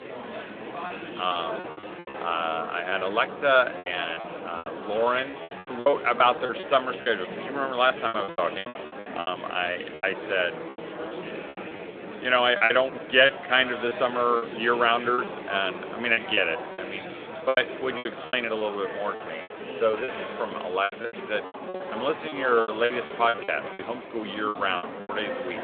Um, uh, I had Alexa and uh, Lauren who wrote about their summer schedule. Because you remember last time I was talking, um, I I said you know I, I don't get kind of the summer year-rounders and i mean i get it i mean but would you explain it a little bit more to me and so this is from alexa and she said i'm listening to your latest podcast we homeschool year-round four days a